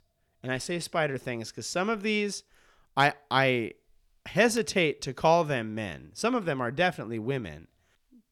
and I say spider things cuz some of these I I hesitate to call them men. Some of them are definitely women.